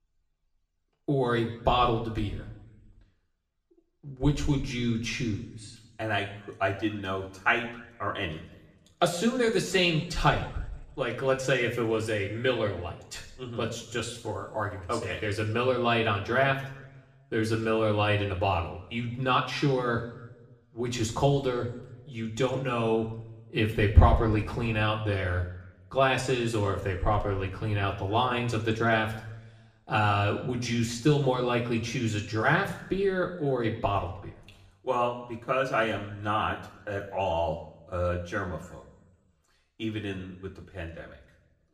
or a bottled beer. Which would you choose? And I, I didn't know type or anything. Assume they're the same type. Like, let's say if it was a Miller Light. Mm-hmm. Let's just for argument's okay. sake. There's a Miller Light on draft there's a miller light in a bottle you're not sure which is colder you don't know if they properly clean out their glasses or if they properly clean out the lines of the draft uh, would you still more likely choose a draft beer or a bottled beer. well because i am not at all a germaphobe even in with the pandemic